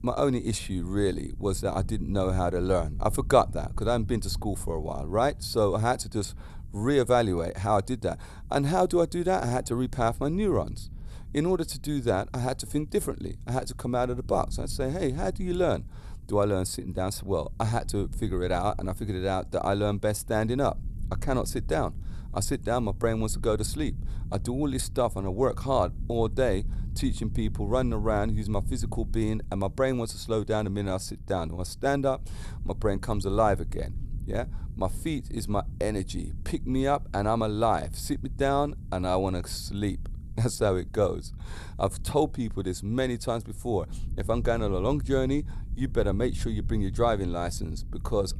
my only issue really was that I didn't know how to learn. I forgot that because I had not been to school for a while, right? So I had to just reevaluate how I did that. And how do I do that? I had to repath my neurons. In order to do that, I had to think differently. I had to come out of the box. I'd say, Hey, how do you learn? Do I learn sitting down? Well, I had to figure it out and I figured it out that I learned best standing up. I cannot sit down. I sit down, my brain wants to go to sleep. I do all this stuff and I work hard all day, teaching people, running around, using my physical being and my brain wants to slow down the minute I sit down. When I stand up, my brain comes alive again. Yeah? My feet is my energy. Pick me up and I'm alive. Sit me down and I wanna sleep. That's how it goes. I've told people this many times before. If I'm going on a long journey, you better make sure you bring your driving license